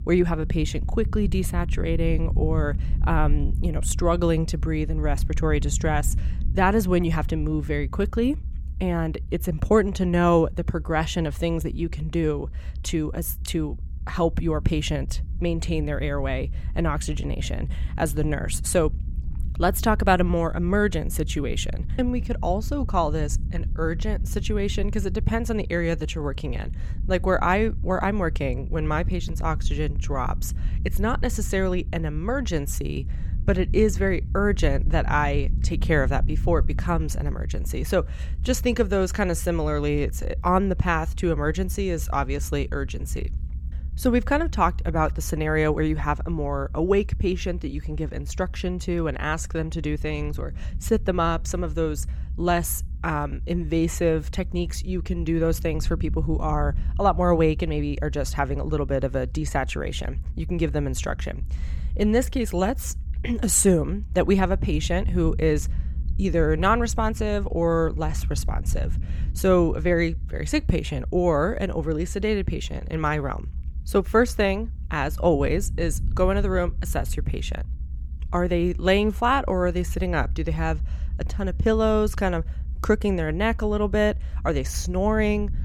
where you have a patient quickly desaturating or, um, you know, struggling to breathe in respiratory distress. That is when you have to move very quickly. And it's important to know the progression of things that you can do to, uh, to help your patient maintain their airway and oxygenation as the nurse. So, Let's talk about a more emergent situation. And we could also call this an urgent situation because it depends on the area that you're working in. Like where I where I'm working when my patient's oxygen drops, it's not necessarily an emergency, but it is very urgent that I take care of that before it becomes an emergency. So, just think of those kind of similarly, it's on the path to emergency is obviously urgency. So, we've kind of talked about the scenario where you have a more awake patient that you can give instruction to and ask them to do things or sit them up. Some of those less um, invasive techniques, you can do those things for people who are a lot more awake and maybe are just having a little bit of a desaturation. You can give them instruction. In this case, let's assume that we have a patient who is either non responsive or less responsive. So, a very, very sick patient or an overly sedated patient in my realm. So first thing, as always, is go into the room, assess your patient. Are they laying flat or are they sitting up? Do they have a ton of pillows, kind of crooking their neck a little bit? Are they snoring?